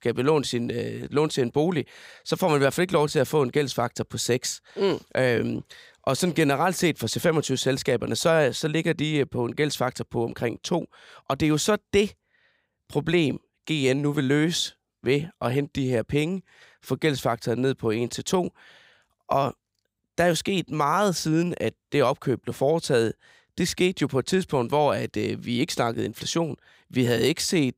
belåne sin øh, låne til en bolig, så får man i hvert fald ikke lov til at få en gældsfaktor på 6. Mm. Øhm, og sådan generelt set for C25-selskaberne, så, så ligger de på en gældsfaktor på omkring 2, og det er jo så det problem. GN nu vil løse ved at hente de her penge, få gældsfaktoren ned på 1-2. Og der er jo sket meget siden, at det opkøb blev foretaget. Det skete jo på et tidspunkt, hvor at, øh, vi ikke snakkede inflation. Vi havde ikke set